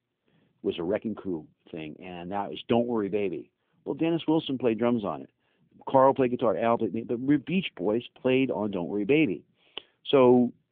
was a wrecking crew thing and that was don't worry baby well Dennis Wilson played drums on it Carl played guitar. Al played. The Beach Boys played on "Don't Worry, Baby." So,